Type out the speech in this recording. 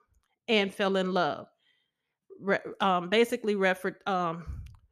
and fell in love. Um, basically referred, um,